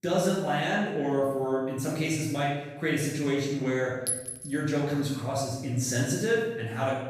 doesn't land or for in some cases might create a situation where your joke comes across as insensitive and how to